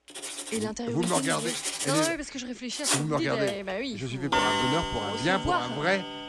Et Donc, l'intériorité... Vous me regardez des... non, non, est... non, non, parce que je réfléchis à ce vous que vous me dites, regardez. Ben oui, je faut... suis fait pour un bonheur, pour un bien, pour voir, un vrai